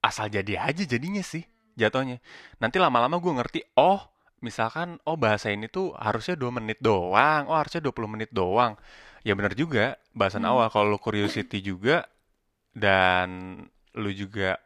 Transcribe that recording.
asal jadi aja jadinya sih jatuhnya nanti lama-lama gue ngerti oh misalkan oh bahasa ini tuh harusnya dua menit doang oh harusnya 20 menit doang ya benar juga bahasan hmm. awal kalau lu curiosity juga dan lu juga